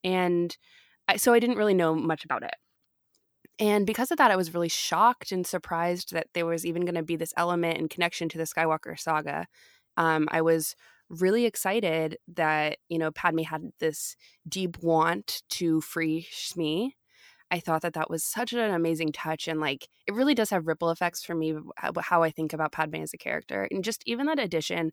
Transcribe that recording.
and I, so I didn't really know much about it. And because of that, I was really shocked and surprised that there was even going to be this element and connection to the Skywalker saga. Um, I was really excited that, you know, Padme had this deep want to free Shmi. I thought that that was such an amazing touch. And like, it really does have ripple effects for me how I think about Padme as a character. And just even that addition